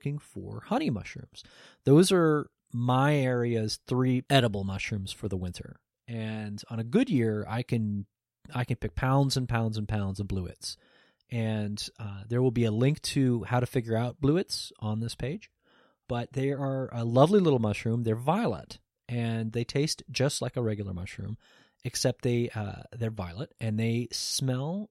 for honey mushrooms. Those are my area's three edible mushrooms for the winter and on a good year I can I can pick pounds and pounds and pounds of bluets and uh, there will be a link to how to figure out bluets on this page but they are a lovely little mushroom they're violet and they taste just like a regular mushroom except they uh, they're violet and they smell